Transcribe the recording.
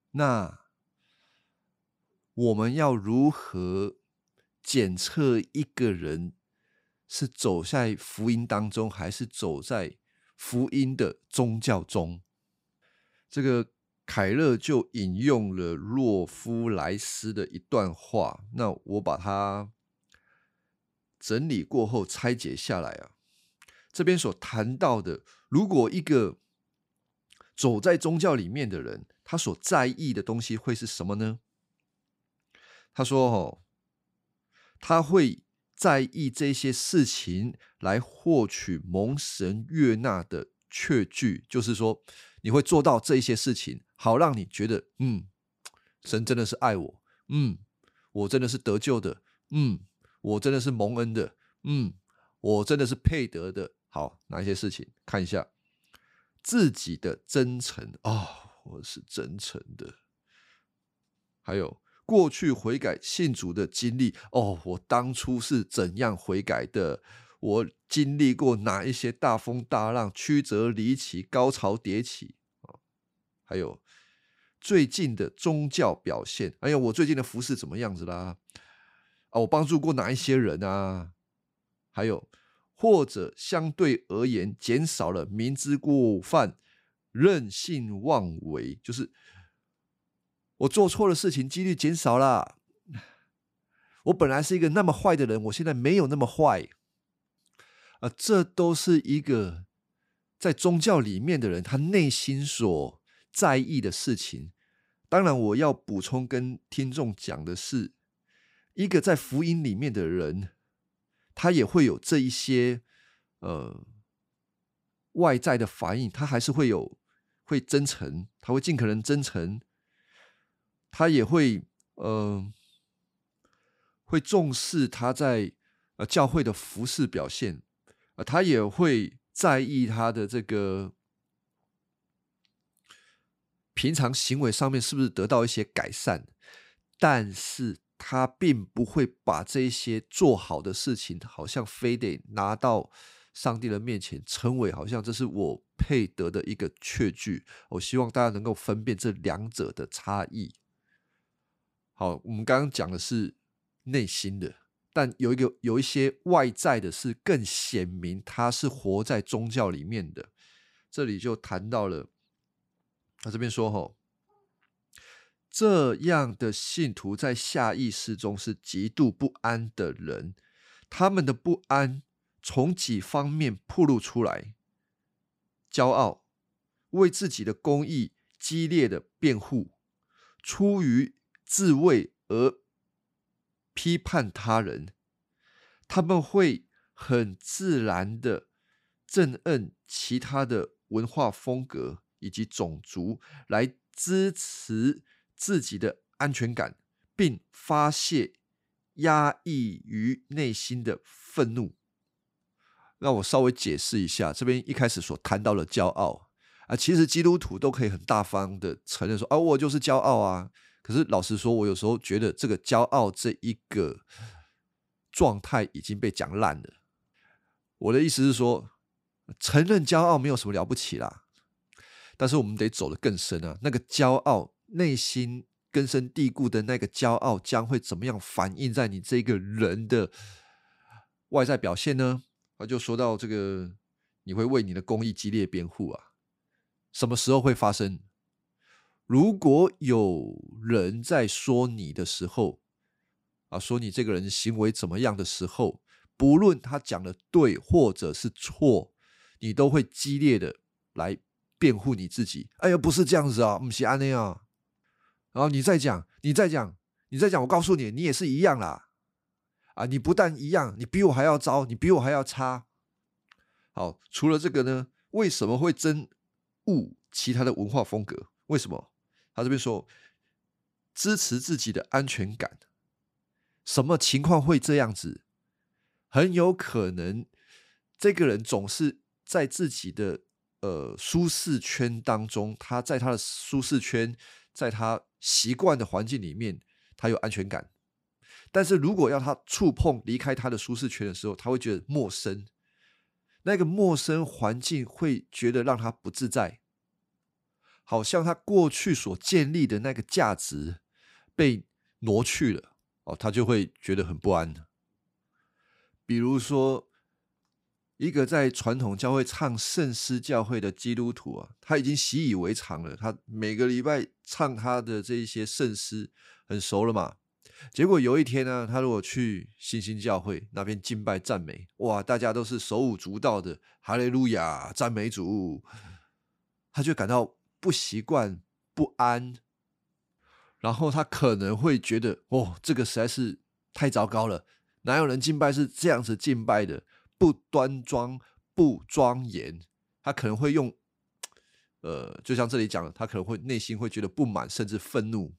那我们要如何检测一个人是走在福音当中，还是走在福音的宗教中？这个凯勒就引用了洛夫莱斯的一段话，那我把它整理过后拆解下来啊。这边所谈到的，如果一个。走在宗教里面的人，他所在意的东西会是什么呢？他说：“哦，他会在意这些事情来获取蒙神悦纳的确据，就是说你会做到这些事情，好让你觉得，嗯，神真的是爱我，嗯，我真的是得救的，嗯，我真的是蒙恩的，嗯，我真的是配得的。好，哪一些事情？看一下。”自己的真诚哦，我是真诚的。还有过去悔改信主的经历哦，我当初是怎样悔改的？我经历过哪一些大风大浪、曲折离奇、高潮迭起啊、哦？还有最近的宗教表现，哎呀，我最近的服饰怎么样子啦？啊，我帮助过哪一些人啊？还有。或者相对而言，减少了明知故犯、任性妄为，就是我做错的事情几率减少了。我本来是一个那么坏的人，我现在没有那么坏。啊、呃，这都是一个在宗教里面的人他内心所在意的事情。当然，我要补充跟听众讲的是，一个在福音里面的人。他也会有这一些，呃，外在的反应，他还是会有，会真诚，他会尽可能真诚，他也会，嗯、呃，会重视他在呃教会的服饰表现、呃，他也会在意他的这个平常行为上面是不是得到一些改善，但是。他并不会把这一些做好的事情，好像非得拿到上帝的面前，成为好像这是我配得的一个确据。我希望大家能够分辨这两者的差异。好，我们刚刚讲的是内心的，但有一个有一些外在的，是更显明他是活在宗教里面的。这里就谈到了，他这边说哈。这样的信徒在下意识中是极度不安的人，他们的不安从几方面暴露出来：，骄傲，为自己的公益激烈的辩护，出于自卫而批判他人，他们会很自然的正恩其他的文化风格以及种族，来支持。自己的安全感，并发泄压抑于内心的愤怒。让我稍微解释一下，这边一开始所谈到的骄傲啊，其实基督徒都可以很大方的承认说啊，我就是骄傲啊。可是老实说，我有时候觉得这个骄傲这一个状态已经被讲烂了。我的意思是说，承认骄傲没有什么了不起啦，但是我们得走得更深啊，那个骄傲。内心根深蒂固的那个骄傲将会怎么样反映在你这个人的外在表现呢？啊，就说到这个，你会为你的公益激烈辩护啊？什么时候会发生？如果有人在说你的时候，啊，说你这个人行为怎么样的时候，不论他讲的对或者是错，你都会激烈的来辩护你自己。哎呀，不是这样子啊，不是那样啊。然后你再讲，你再讲，你再讲，我告诉你，你也是一样啦，啊，你不但一样，你比我还要糟，你比我还要差。好，除了这个呢，为什么会争悟其他的文化风格，为什么？他这边说，支持自己的安全感。什么情况会这样子？很有可能，这个人总是在自己的呃舒适圈当中，他在他的舒适圈。在他习惯的环境里面，他有安全感。但是如果要他触碰离开他的舒适圈的时候，他会觉得陌生。那个陌生环境会觉得让他不自在，好像他过去所建立的那个价值被挪去了哦，他就会觉得很不安比如说。一个在传统教会唱圣诗教会的基督徒啊，他已经习以为常了。他每个礼拜唱他的这些圣诗很熟了嘛。结果有一天呢、啊，他如果去新兴教会那边敬拜赞美，哇，大家都是手舞足蹈的，哈利路亚，赞美主，他就感到不习惯、不安。然后他可能会觉得，哦，这个实在是太糟糕了，哪有人敬拜是这样子敬拜的？不端庄、不庄严，他可能会用，呃，就像这里讲的，他可能会内心会觉得不满，甚至愤怒